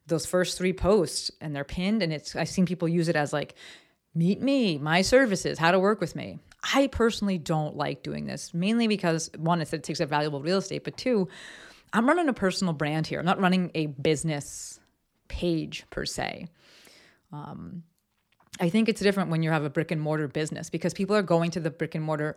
those first three posts, and they're pinned. And it's—I've seen people use it as like, "Meet me, my services, how to work with me." I personally don't like doing this, mainly because one, it's that it takes up valuable real estate, but two, I'm running a personal brand here. I'm not running a business page per se. Um, I think it's different when you have a brick and mortar business because people are going to the brick and mortar